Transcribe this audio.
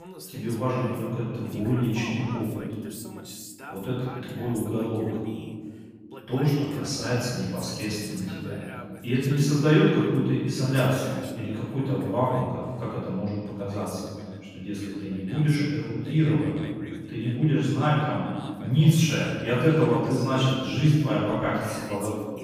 тебе важен только твой личный опыт. Вот этот твой уголок. То, что касается непосредственно тебя, и это не создает какую-то изоляцию или какой-то вакуум, как как это может показаться, что детской ты не будешь эрудированным, ты не будешь знать там Ницше и от этого ты значит жизнь твоя покатится под